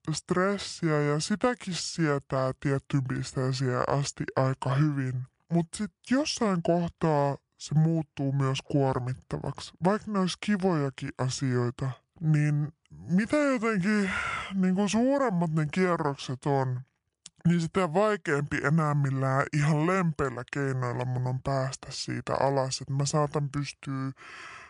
stressiä, ja sitäkin sietää tiettyyn pisteeseen asti aika hyvin. Mutta sitten jossain kohtaa se muuttuu myös kuormittavaksi. Vaikka ne olisi kivojakin asioita, niin mitä jotenkin niin suuremmat ne kierrokset on, niin sitä vaikeampi enää millään ihan lempeillä keinoilla mun on päästä siitä alas. Että mä saatan pystyä